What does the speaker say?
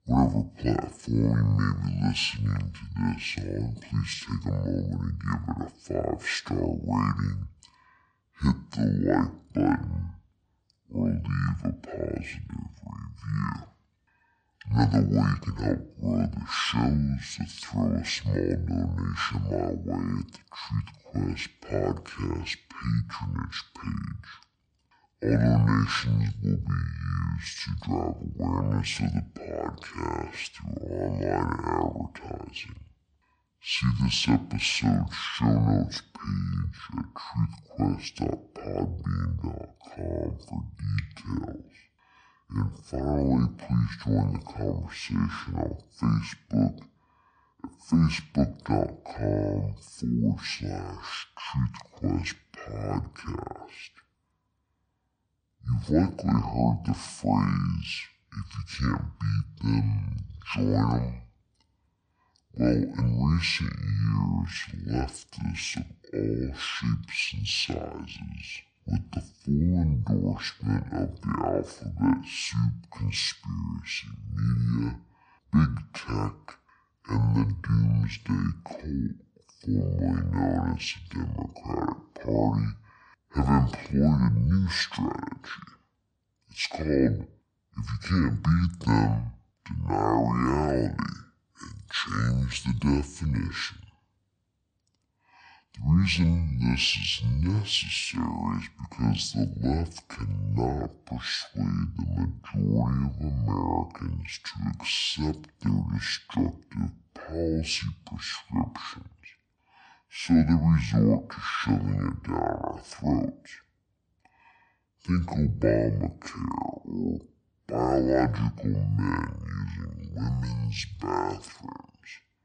whatever platform you may be listening to this on please take a moment and give it a five star rating hit the like button or leave a positive review another way you can help grow the show is to throw a small donation my way at the truthquest podcast patronage page all donations will be used to drive awareness of the podcast through online advertising. See this episode's show notes page at truthquest.podbean.com for details. And finally, please join the conversation on Facebook at facebook.com/forward/slash/truthquestpodcast. You've likely heard the phrase "if you can't beat them, join them." Well, in recent years, leftists of all shapes and sizes, with the full endorsement of the Alphabet Soup conspiracy media, big tech, and the Doomsday Cult. Formerly known as the Democratic Party, have employed a new strategy. It's called If You Can't Beat Them, Deny Reality and Change the Definition. The reason this is necessary is because the left cannot persuade the majority of Americans to accept their destructive policy prescriptions, so they resort to shoving it down our throats. Think Obamacare or biological men using women's bathrooms,